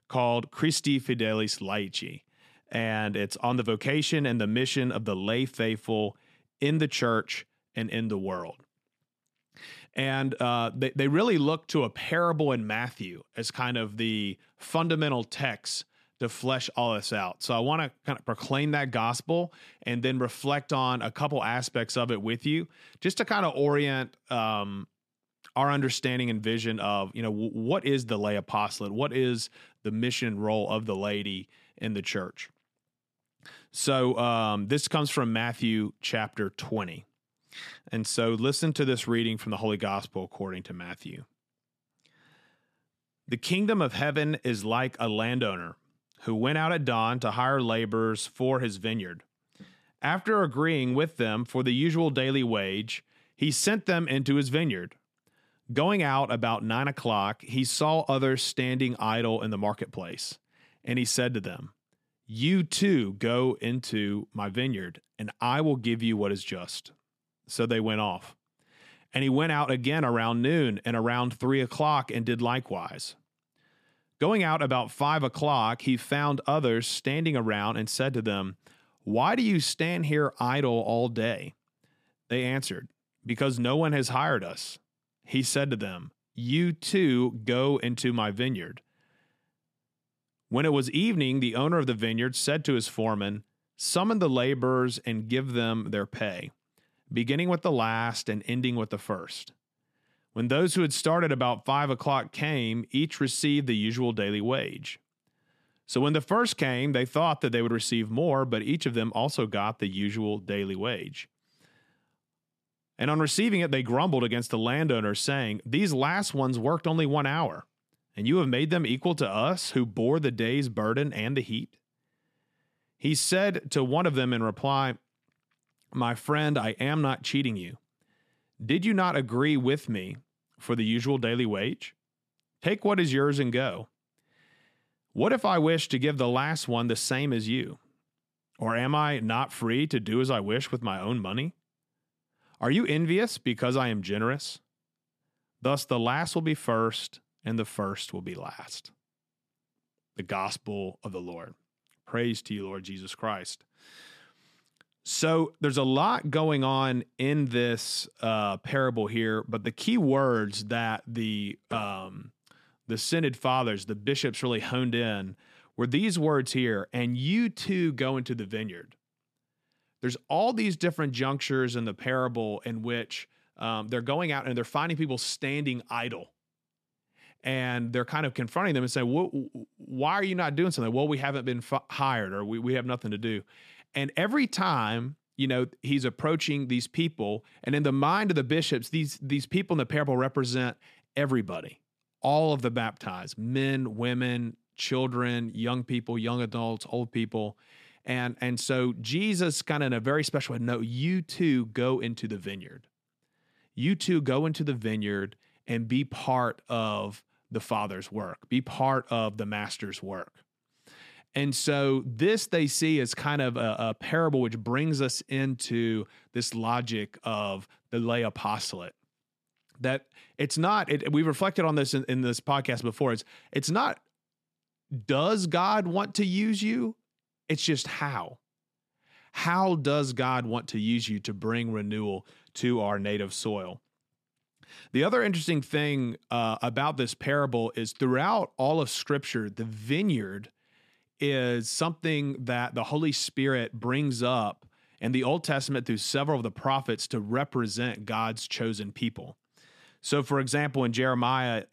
called christi fidelis laici and it's on the vocation and the mission of the lay faithful in the church and in the world and uh, they, they really look to a parable in matthew as kind of the fundamental text to flesh all this out so i want to kind of proclaim that gospel and then reflect on a couple aspects of it with you just to kind of orient um, our understanding and vision of you know w- what is the lay apostolate what is the mission role of the lady in the church so, um, this comes from Matthew chapter twenty, and so listen to this reading from the Holy Gospel, according to Matthew. The kingdom of heaven is like a landowner who went out at dawn to hire laborers for his vineyard, after agreeing with them for the usual daily wage, he sent them into his vineyard, going out about nine o'clock. He saw others standing idle in the marketplace, and he said to them. You too go into my vineyard, and I will give you what is just. So they went off. And he went out again around noon and around three o'clock and did likewise. Going out about five o'clock, he found others standing around and said to them, Why do you stand here idle all day? They answered, Because no one has hired us. He said to them, You too go into my vineyard. When it was evening, the owner of the vineyard said to his foreman, Summon the laborers and give them their pay, beginning with the last and ending with the first. When those who had started about five o'clock came, each received the usual daily wage. So when the first came, they thought that they would receive more, but each of them also got the usual daily wage. And on receiving it, they grumbled against the landowner, saying, These last ones worked only one hour. And you have made them equal to us who bore the day's burden and the heat? He said to one of them in reply, My friend, I am not cheating you. Did you not agree with me for the usual daily wage? Take what is yours and go. What if I wish to give the last one the same as you? Or am I not free to do as I wish with my own money? Are you envious because I am generous? Thus the last will be first. And the first will be last. The gospel of the Lord. Praise to you, Lord Jesus Christ. So there's a lot going on in this uh, parable here, but the key words that the um, the Synod fathers, the bishops really honed in were these words here and you too go into the vineyard. There's all these different junctures in the parable in which um, they're going out and they're finding people standing idle and they're kind of confronting them and saying why are you not doing something well we haven't been fi- hired or we we have nothing to do and every time you know he's approaching these people and in the mind of the bishops these, these people in the parable represent everybody all of the baptized men women children young people young adults old people and and so jesus kind of in a very special way no you too go into the vineyard you too go into the vineyard and be part of The Father's work be part of the Master's work, and so this they see as kind of a a parable, which brings us into this logic of the lay apostolate. That it's not we've reflected on this in, in this podcast before. It's it's not does God want to use you? It's just how how does God want to use you to bring renewal to our native soil? the other interesting thing uh, about this parable is throughout all of scripture the vineyard is something that the holy spirit brings up in the old testament through several of the prophets to represent god's chosen people so for example in jeremiah